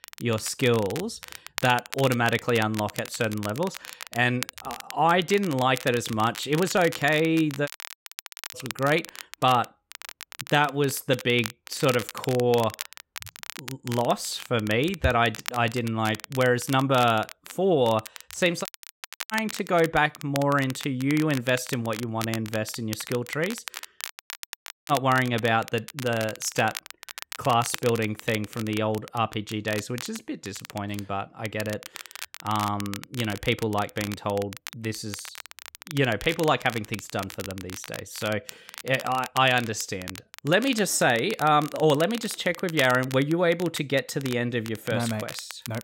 your skills that automatically unlock at certain levels. And I didn't like that as much. It was okay. the themselves were great, but that was the big sort of core loss for me that i i didn't like whereas number four seems like trying to go back more into you invest in what you want to invest in your skill trees um, not worrying about the the stat class building thing from the old rpg days which is a bit disappointing but i get it um you know people like being told this is you know, people like having things done for them these days. So it, I, I understand. Let me just say, um or let me just check with Yaron. were you able to get to the end of your first no, quest? nope,